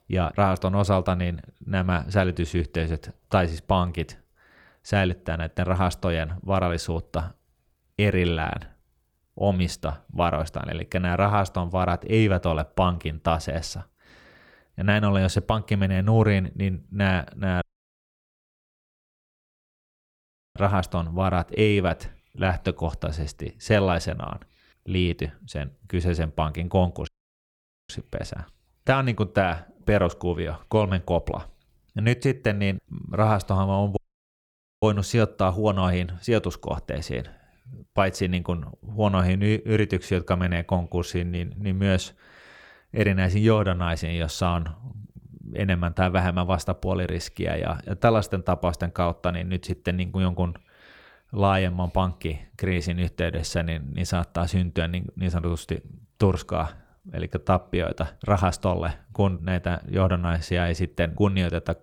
Ja rahaston osalta, niin nämä säilytysyhteisöt, tai siis pankit, säilyttää näiden rahastojen varallisuutta erillään omista varoistaan. Eli nämä rahaston varat eivät ole pankin tasessa. Ja näin ollen, jos se pankki menee nurin, niin nämä, nämä rahaston varat eivät lähtökohtaisesti sellaisenaan liity sen kyseisen pankin konkurssipesään. Tämä on niinku tämä peruskuvio, kolmen kopla. Ja nyt sitten niin rahastohan on voinut sijoittaa huonoihin sijoituskohteisiin, paitsi niin huonoihin y- yrityksiin, jotka menee konkurssiin, niin, niin myös erinäisiin johdannaisiin, jossa on enemmän tai vähemmän vastapuoliriskiä. Ja, ja tällaisten tapausten kautta niin nyt sitten niin jonkun laajemman pankkikriisin yhteydessä niin, niin, saattaa syntyä niin, niin sanotusti turskaa eli tappioita rahastolle, kun näitä johdonnaisia ei sitten kunnioiteta,